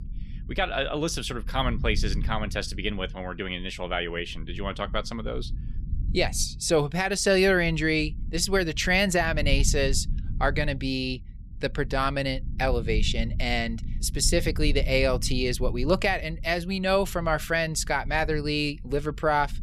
we got a, a list of sort of common places and common tests to begin with when we're doing an initial evaluation did you want to talk about some of those yes so hepatocellular injury this is where the transaminases are gonna be the predominant elevation and specifically the alt is what we look at and as we know from our friend scott matherly liver prof